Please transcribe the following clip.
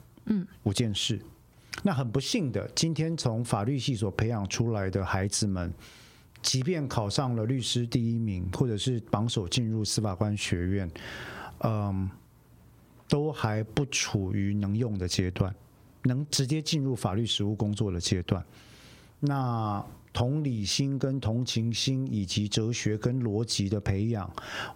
，嗯，五件事。那很不幸的，今天从法律系所培养出来的孩子们。即便考上了律师第一名，或者是榜首进入司法官学院，嗯，都还不处于能用的阶段，能直接进入法律实务工作的阶段。那同理心、跟同情心，以及哲学跟逻辑的培养